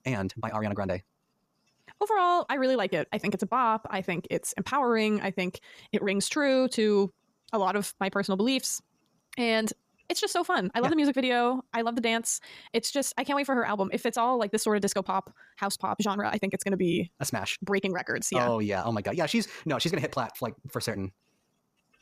and" by Ariana Grande? Overall, I really like it. I think it's a bop. I think it's empowering. I think it rings true to a lot of my personal beliefs and it's just so fun. I love yeah. the music video. I love the dance. It's just I can't wait for her album. If it's all like this sort of disco pop house pop genre, I think it's going to be a smash. Breaking records, yeah. Oh yeah. Oh my god. Yeah, she's no, she's going to hit plat like for certain